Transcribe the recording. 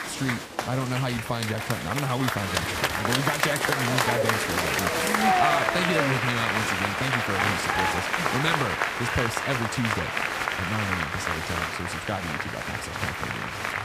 street i don't know how you'd find jack trenton i don't know how we found jack trenton but we got jack trenton in this goddamn spare bedroom uh thank you to everybody who came out once again thank you for everybody who supports us remember this posts every tuesday at 9 a.m pacific time so subscribe to youtube.com kind of funny games